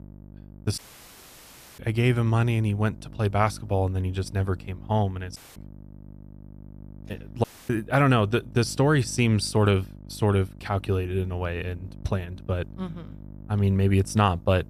The like I gave him money, and he went to play basketball, and then he just never came home. And it's like, like I don't know. The the story seems sort of, sort of calculated in a way and planned. But mm-hmm. I mean, maybe it's not. But